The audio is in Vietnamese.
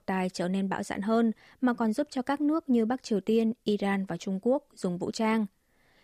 tài trở nên bạo dạn hơn, mà còn giúp cho các nước như Bắc Triều Tiên, Iran và Trung Quốc dùng vũ trang.